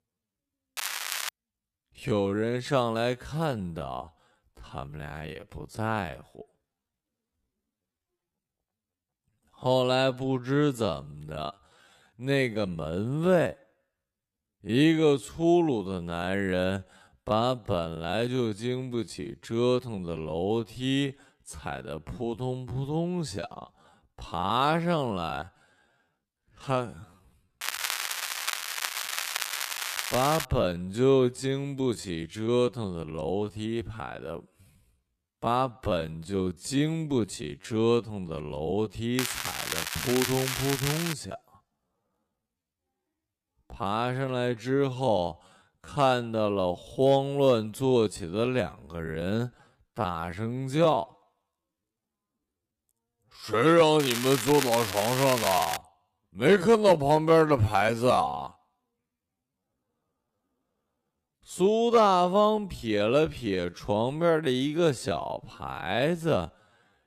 有人上来看到他们俩也不在乎。后来不知怎么的，那个门卫，一个粗鲁的男人，把本来就经不起折腾的楼梯踩得扑通扑通响，爬上来，哼，把本就经不起折腾的楼梯踩的，把本就经不起折腾的楼梯踩得扑通扑通响，爬上来之后看到了慌乱坐起的两个人，大声叫：“谁让你们坐到床上的？没看到旁边的牌子啊？”苏大方撇了撇床边的一个小牌子